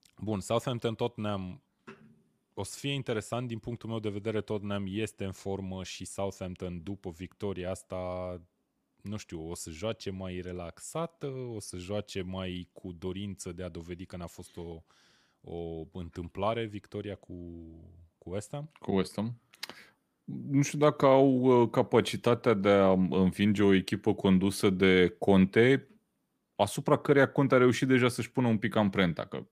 bun, sau să tot ne-am, O să fie interesant, din punctul meu de vedere, tot Neam este în formă și sau să după victoria asta, nu știu, o să joace mai relaxată, o să joace mai cu dorință de a dovedi că n-a fost o. O întâmplare, victoria cu, cu West Ham? Cu West Ham. Nu știu dacă au capacitatea de a învinge o echipă condusă de conte Asupra căreia conte a reușit deja să-și pună un pic amprenta că